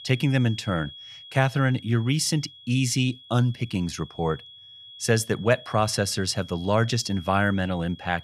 taking them in turn. Catherine, your recent Easy Unpickings report says that wet processors have the largest environmental